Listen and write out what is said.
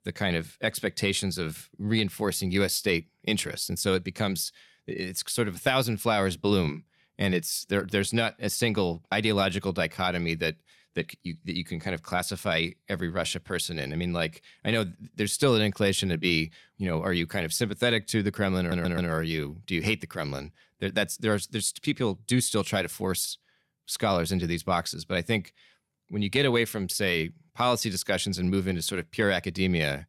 the kind of expectations of reinforcing US state interests. And so it becomes, it's sort of a thousand flowers bloom. And it's there there's not a single ideological dichotomy that that you, that you can kind of classify every Russia person in I mean like I know there's still an inclination to be you know are you kind of sympathetic to the Kremlin or are you do you hate the Kremlin that's there's there's people do still try to force scholars into these boxes but I think when you get away from say policy discussions and move into sort of pure Academia